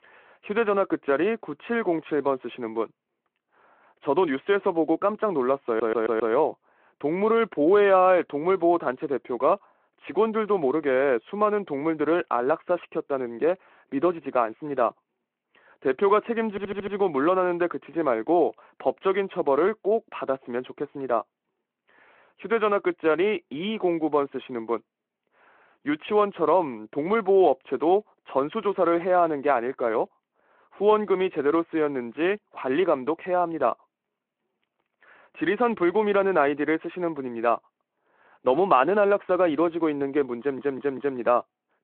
휴대전화 끝자리 9707번 쓰시는 분, 저도 뉴스에서 보고 깜짝 놀랐어요. 동물을 보호해야 할 동물보호단체 대표가 직원들도 모르게 수많은 동물들을 안락사 시켰다는 게 믿어지지가 않습니다. 대표가 책임지고 물러나는데 그치지 말고 법적인 처벌을 꼭 받았으면 좋겠습니다. 휴대전화 끝자리 2209번 쓰시는 분. 유치원처럼 동물보호업체도 전수조사를 해야 하는 게 아닐까요? 후원금이 제대로 쓰였는지 관리 감독해야 합니다. 지리산불곰이라는 아이디를 쓰시는 분입니다. 너무 많은 안락사가 이루어지고 있는 게 문제입니다.